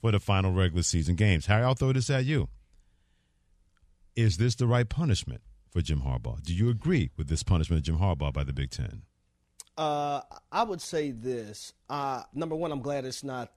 the final regular season games. Harry, I'll throw this at you. Is this the right punishment for Jim Harbaugh? Do you agree with this punishment of Jim Harbaugh by the Big 10? Uh, I would say this. Uh, number one, I'm glad it's not